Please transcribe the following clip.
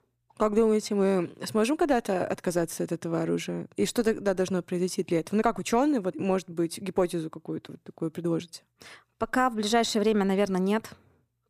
Как думаете, мы сможем когда-то отказаться от этого оружия и что тогда должно произойти для этого? Ну как ученый вот может быть гипотезу какую-то такое предложить? Пока в ближайшее время, наверное, нет